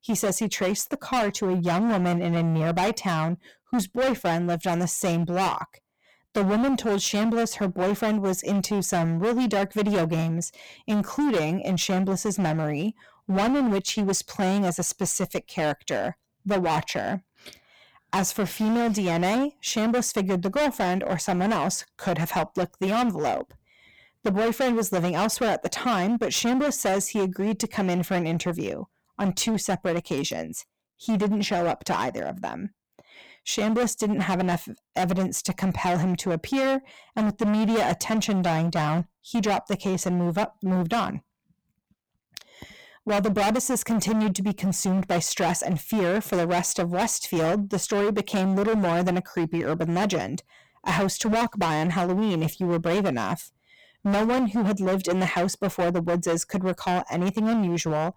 He says he traced the car to a young woman in a nearby town whose boyfriend lived on the same block. The woman told Shambliss her boyfriend was into some really dark video games, including, in Shambliss's memory, one in which he was playing as a specific character the watcher. As for female DNA, Shambliss figured the girlfriend, or someone else, could have helped look the envelope. The boyfriend was living elsewhere at the time, but Shambliss says he agreed to come in for an interview, on two separate occasions. He didn't show up to either of them. Shambliss didn't have enough evidence to compel him to appear, and with the media attention dying down, he dropped the case and move up, moved on. While the Bradis's continued to be consumed by stress and fear for the rest of Westfield, the story became little more than a creepy urban legend, a house to walk by on Halloween if you were brave enough. No one who had lived in the house before the Woodses could recall anything unusual,